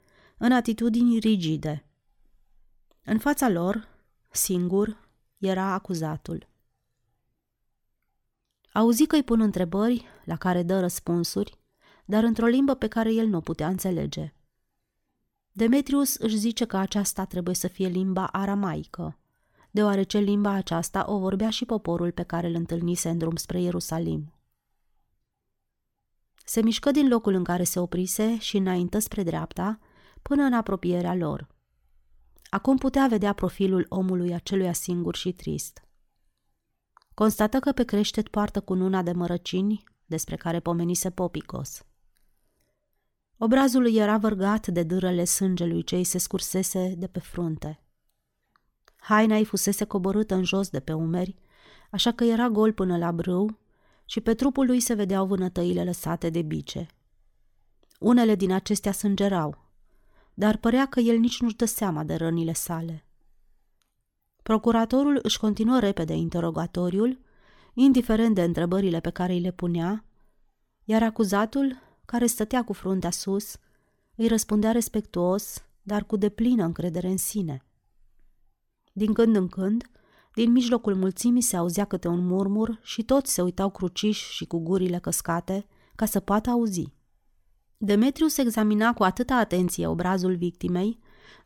în atitudini rigide. În fața lor, singur, era acuzatul. Auzi că îi pun întrebări la care dă răspunsuri, dar într-o limbă pe care el nu putea înțelege. Demetrius își zice că aceasta trebuie să fie limba aramaică deoarece limba aceasta o vorbea și poporul pe care îl întâlnise în drum spre Ierusalim. Se mișcă din locul în care se oprise și înaintă spre dreapta, până în apropierea lor. Acum putea vedea profilul omului aceluia singur și trist. Constată că pe creștet poartă cu una de mărăcini, despre care pomenise Popicos. Obrazul lui era vărgat de dârăle sângelui cei se scursese de pe frunte. Haina îi fusese coborâtă în jos de pe umeri, așa că era gol până la brâu și pe trupul lui se vedeau vânătăile lăsate de bice. Unele din acestea sângerau, dar părea că el nici nu-și dă seama de rănile sale. Procuratorul își continuă repede interogatoriul, indiferent de întrebările pe care îi le punea, iar acuzatul, care stătea cu fruntea sus, îi răspundea respectuos, dar cu deplină încredere în sine. Din când în când, din mijlocul mulțimii se auzea câte un murmur și toți se uitau cruciși și cu gurile căscate ca să poată auzi. Demetrius examina cu atâta atenție obrazul victimei,